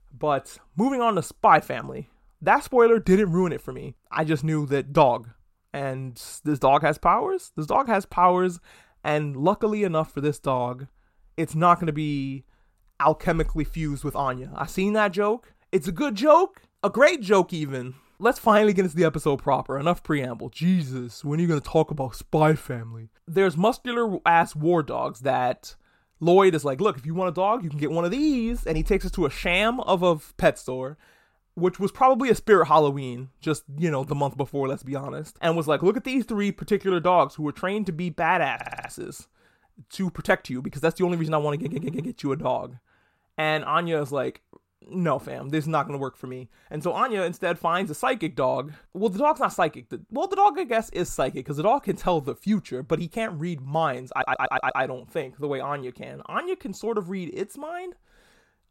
but moving on to spy family that spoiler didn't ruin it for me i just knew that dog and this dog has powers this dog has powers and luckily enough for this dog it's not going to be alchemically fused with anya i've seen that joke it's a good joke a great joke even Let's finally get into the episode proper. Enough preamble. Jesus, when are you going to talk about Spy Family? There's muscular ass war dogs that Lloyd is like, Look, if you want a dog, you can get one of these. And he takes us to a sham of a pet store, which was probably a spirit Halloween, just, you know, the month before, let's be honest. And was like, Look at these three particular dogs who were trained to be badasses to protect you because that's the only reason I want to get you a dog. And Anya is like, no fam, this is not going to work for me. And so Anya instead finds a psychic dog. Well, the dog's not psychic. Well, the dog I guess is psychic cuz it all can tell the future, but he can't read minds, I don't think, the way Anya can. Anya can sort of read its mind.